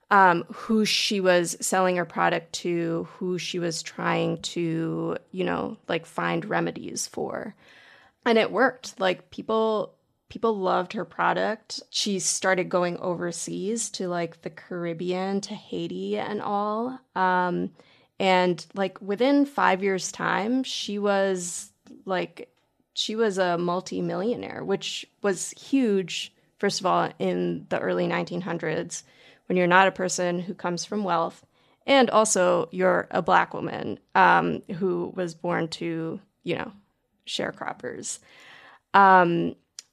um, who she was selling her product to who she was trying to you know like find remedies for and it worked like people People loved her product. She started going overseas to like the Caribbean, to Haiti and all. Um, and like within five years' time, she was like, she was a multimillionaire, which was huge, first of all, in the early 1900s when you're not a person who comes from wealth. And also, you're a black woman um, who was born to, you know, sharecroppers. Um,